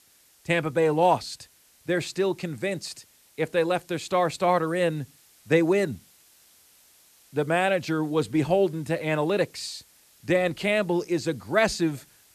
tampa bay lost they're still convinced if they left their star starter in they win the manager was beholden to analytics dan campbell is aggressive